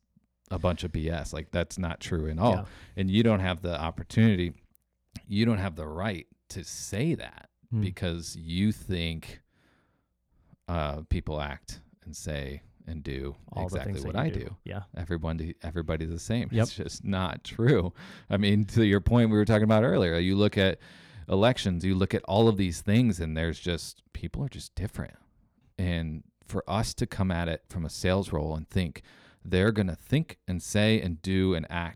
a bunch of BS. Like, that's not true at all. Yeah. And you don't have the opportunity. You don't have the right to say that hmm. because you think uh, people act and say and do all exactly what i do, do. yeah everybody everybody's the same yep. it's just not true i mean to your point we were talking about earlier you look at elections you look at all of these things and there's just people are just different and for us to come at it from a sales role and think they're going to think and say and do and